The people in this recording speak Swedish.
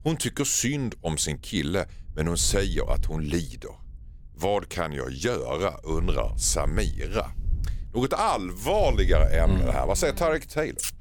Hon tycker synd om sin kille men hon säger att hon lider. Vad kan jag göra undrar Samira. Något allvarligare än det här. Vad säger Tarek Taylor?